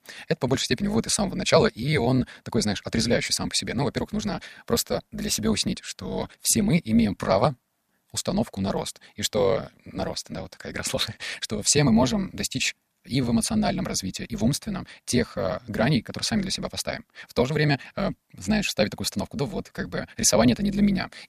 Это по большей степени вывод из самого начала, и он такой, знаешь, отрезвляющий сам по себе. Ну, во-первых, нужно просто для себя уснить, что все мы имеем право установку на рост, и что на рост, да, вот такая игра слов, что все мы можем достичь и в эмоциональном развитии, и в умственном тех э, граней, которые сами для себя поставим. В то же время, э, знаешь, ставить такую установку, да вот, как бы, рисование — это не для меня,